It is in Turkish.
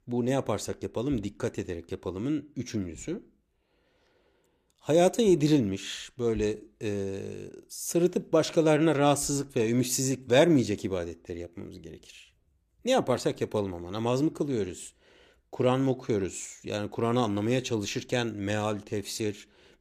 bu ne yaparsak yapalım dikkat ederek yapalımın üçüncüsü, hayata yedirilmiş böyle e, sırtıp başkalarına rahatsızlık ve ümitsizlik vermeyecek ibadetleri yapmamız gerekir. Ne yaparsak yapalım ama namaz mı kılıyoruz? Kur'an mı okuyoruz? Yani Kur'an'ı anlamaya çalışırken meal, tefsir,